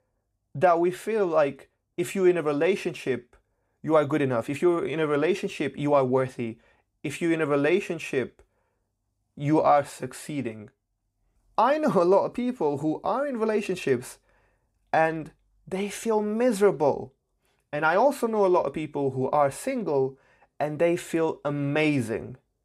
That we feel like if you're in a relationship, you are good enough. If you're in a relationship, you are worthy. If you're in a relationship, you are succeeding. I know a lot of people who are in relationships and they feel miserable. And I also know a lot of people who are single and they feel amazing.